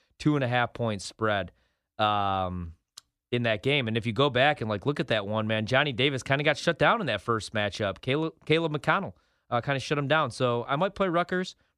two and a half points spread um, in that game. And if you go back and like look at that one, man, Johnny Davis kind of got shut down in that first matchup. Caleb, Caleb McConnell. Uh, kind of shut them down. So I might play Rutgers.